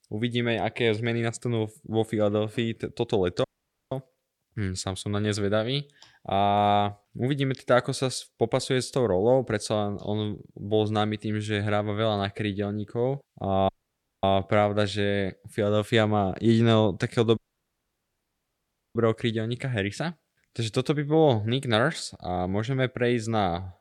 Uvidíme, aké zmeny nastanú vo Philadelphia toto leto. Hm, sám som na ne zvedavý. A uvidíme teda, ako sa popasuje s tou rolou. Predsa len on bol známy tým, že hráva veľa na krydelníkov. A pravda, že Philadelphia má jediného takého dobrého krydelníka Harrisa. Takže toto by bolo Nick Nurse a môžeme prejsť na